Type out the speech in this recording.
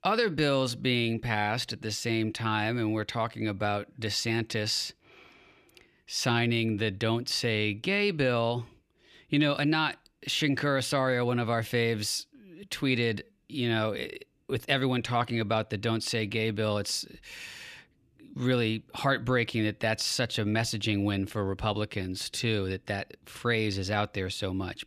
other bills being passed at the same time, and we're talking about DeSantis signing the "Don't Say Gay" bill, you know, and not Shinkurasario, one of our faves, tweeted, you know. It, with everyone talking about the don't say gay bill it's really heartbreaking that that's such a messaging win for republicans too that that phrase is out there so much